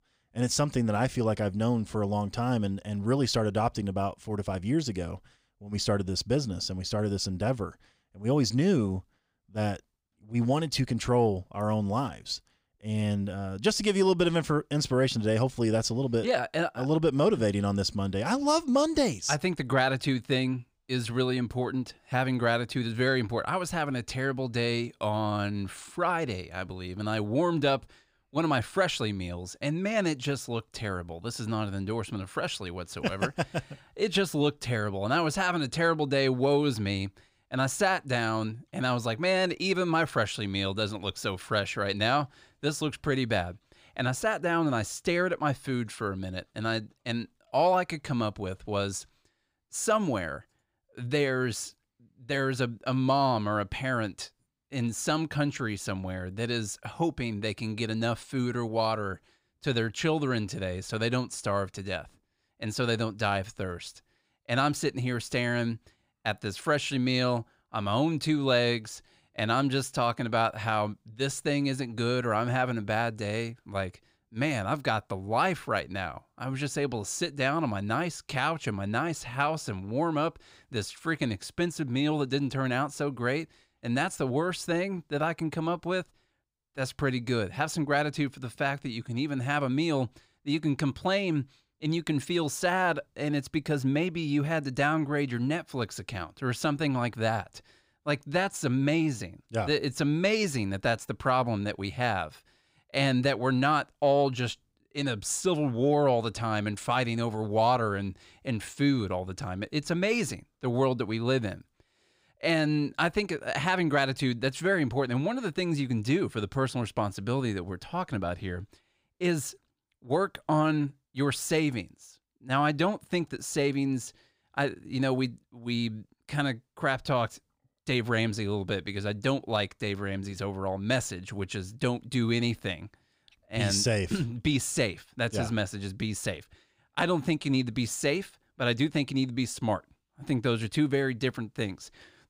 And it's something that I feel like I've known for a long time and and really started adopting about 4 to 5 years ago when we started this business and we started this endeavor and we always knew that we wanted to control our own lives, and uh, just to give you a little bit of inf- inspiration today. Hopefully, that's a little bit yeah, and I, a little bit motivating on this Monday. I love Mondays. I think the gratitude thing is really important. Having gratitude is very important. I was having a terrible day on Friday, I believe, and I warmed up one of my Freshly meals, and man, it just looked terrible. This is not an endorsement of Freshly whatsoever. it just looked terrible, and I was having a terrible day. Woes me and i sat down and i was like man even my freshly meal doesn't look so fresh right now this looks pretty bad and i sat down and i stared at my food for a minute and i and all i could come up with was somewhere there's there's a, a mom or a parent in some country somewhere that is hoping they can get enough food or water to their children today so they don't starve to death and so they don't die of thirst and i'm sitting here staring at This freshly meal on my own two legs, and I'm just talking about how this thing isn't good or I'm having a bad day. Like, man, I've got the life right now. I was just able to sit down on my nice couch in my nice house and warm up this freaking expensive meal that didn't turn out so great, and that's the worst thing that I can come up with. That's pretty good. Have some gratitude for the fact that you can even have a meal that you can complain and you can feel sad and it's because maybe you had to downgrade your netflix account or something like that like that's amazing yeah. it's amazing that that's the problem that we have and that we're not all just in a civil war all the time and fighting over water and, and food all the time it's amazing the world that we live in and i think having gratitude that's very important and one of the things you can do for the personal responsibility that we're talking about here is work on your savings now i don't think that savings i you know we we kind of crap talked dave ramsey a little bit because i don't like dave ramsey's overall message which is don't do anything and be safe be safe that's yeah. his message is be safe i don't think you need to be safe but i do think you need to be smart i think those are two very different things